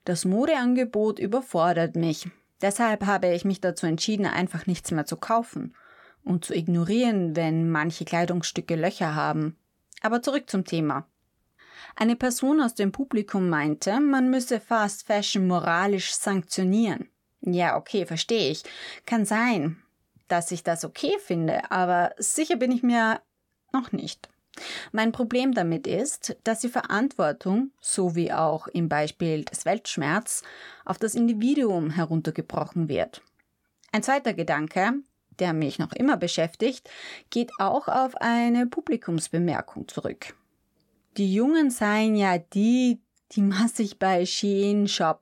das Modeangebot überfordert mich. Deshalb habe ich mich dazu entschieden, einfach nichts mehr zu kaufen und zu ignorieren, wenn manche Kleidungsstücke Löcher haben. Aber zurück zum Thema. Eine Person aus dem Publikum meinte, man müsse Fast Fashion moralisch sanktionieren. Ja, okay, verstehe ich. Kann sein, dass ich das okay finde, aber sicher bin ich mir noch nicht. Mein Problem damit ist, dass die Verantwortung, so wie auch im Beispiel des Weltschmerz, auf das Individuum heruntergebrochen wird. Ein zweiter Gedanke, der mich noch immer beschäftigt, geht auch auf eine Publikumsbemerkung zurück. Die Jungen seien ja die, die massig bei Sheen